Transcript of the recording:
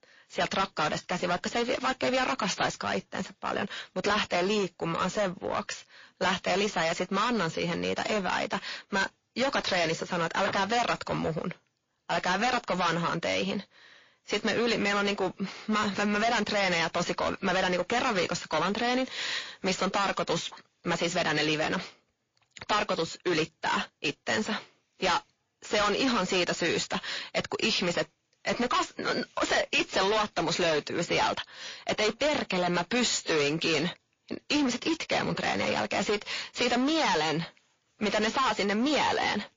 sieltä rakkaudesta käsi, vaikka se ei, vaikka ei vielä rakastaisikaan itteensä paljon, mutta lähtee liikkumaan sen vuoksi. Lähtee lisää, ja sitten mä annan siihen niitä eväitä. Mä joka treenissä sanon, että älkää verratko muhun. Älkää verratko vanhaan teihin. Sitten me yli, meillä on niinku, mä, mä vedän treenejä tosi ko- mä vedän niinku kerran viikossa kovan treenin, missä on tarkoitus, mä siis vedän ne livenä, tarkoitus ylittää itteensä. Ja se on ihan siitä syystä, että kun ihmiset, et ne kas, no, se itse luottamus löytyy sieltä, että ei perkele, mä pystyinkin. Ihmiset itkevät mun treenien jälkeen Siit, siitä mielen, mitä ne saa sinne mieleen,